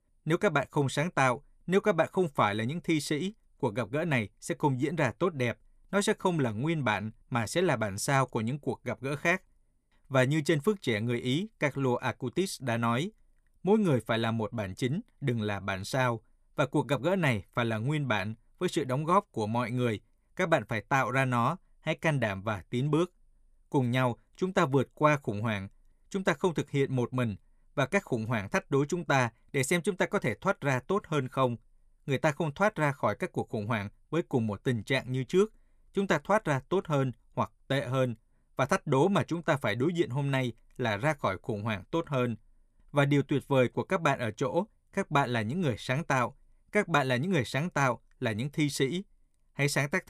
Nếu các bạn không sáng tạo, nếu các bạn không phải là những thi sĩ, cuộc gặp gỡ này sẽ không diễn ra tốt đẹp nó sẽ không là nguyên bản mà sẽ là bản sao của những cuộc gặp gỡ khác. Và như trên phước trẻ người Ý, Carlo Acutis đã nói, mỗi người phải là một bản chính, đừng là bản sao. Và cuộc gặp gỡ này phải là nguyên bản với sự đóng góp của mọi người. Các bạn phải tạo ra nó, hãy can đảm và tiến bước. Cùng nhau, chúng ta vượt qua khủng hoảng. Chúng ta không thực hiện một mình. Và các khủng hoảng thách đối chúng ta để xem chúng ta có thể thoát ra tốt hơn không. Người ta không thoát ra khỏi các cuộc khủng hoảng với cùng một tình trạng như trước chúng ta thoát ra tốt hơn hoặc tệ hơn. Và thách đố mà chúng ta phải đối diện hôm nay là ra khỏi khủng hoảng tốt hơn. Và điều tuyệt vời của các bạn ở chỗ, các bạn là những người sáng tạo. Các bạn là những người sáng tạo, là những thi sĩ. Hãy sáng tác